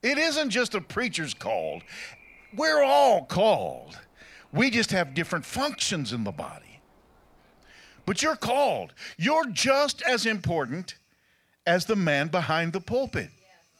it isn't just a preacher's called we're all called we just have different functions in the body but you're called you're just as important as the man behind the pulpit